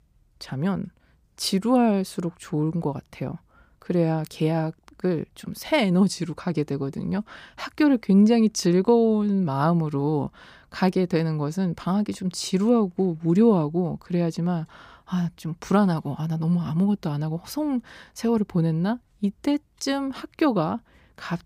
지루할수록 좋은 것 같아요. 그래야 계약 좀새 에너지로 가게 되거든요 학교를 굉장히 즐거운 마음으로 가게 되는 것은 방학이 좀 지루하고 무료하고 그래야지만 아좀 불안하고 아나 너무 아무것도 안 하고 허송 세월을 보냈나 이때쯤 학교가